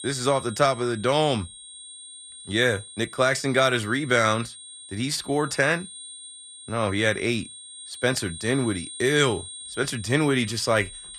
This is off the top of the dome. Yeah, Nick Claxton got his rebounds. Did he score 10? No, he had eight. Spencer Dinwiddie, ew. Spencer Dinwiddie, just like,